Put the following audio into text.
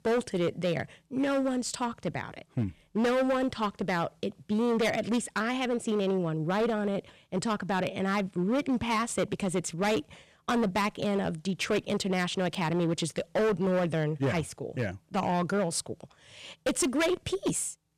bolted it there. No one's talked about it. Hmm. No one talked about it being there. At least I haven't seen anyone write on it and talk about it. And I've written past it because it's right on the back end of Detroit International Academy, which is the old Northern yeah. high school, yeah. the all girls school. It's a great piece.